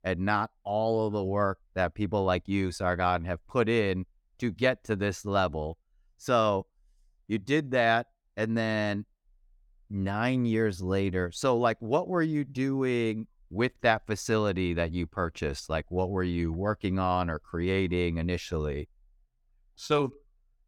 and not all of the work that people like you, Sargon, have put in to get to this level. So you did that. And then nine years later. So, like, what were you doing with that facility that you purchased? Like, what were you working on or creating initially? So,